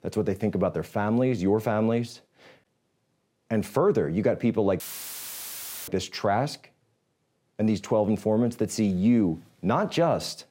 That's what they think about their families, your families. And further, you got people like this Trask. And these 12 informants that see you not just